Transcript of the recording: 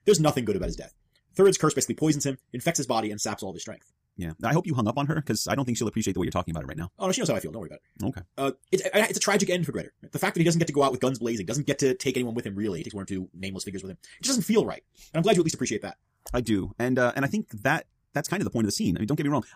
there's nothing good about his death. Thurid's curse basically poisons him, infects his body, and saps all of his strength. Yeah. I hope you hung up on her, because I don't think she'll appreciate the way you're talking about it right now. Oh, no, she knows how I feel. Don't worry about it. Okay. Uh, it's, it's a tragic end for Greta. The fact that he doesn't get to go out with guns blazing, doesn't get to take anyone with him, really. He takes one or two nameless figures with him. It just doesn't feel right. And I'm glad you at least appreciate that. I do. And, uh, and I think that, that's kind of the point of the scene. I mean, don't get me wrong.